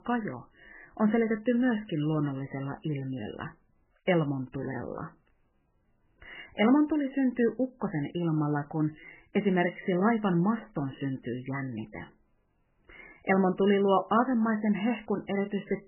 kajo on selitetty myöskin luonnollisella ilmiöllä, Elmon tulella. Elmon tuli syntyy ukkosen ilmalla, kun esimerkiksi laivan maston syntyy jännite, Elmon tuli luo aavemaisen hehkun erityisesti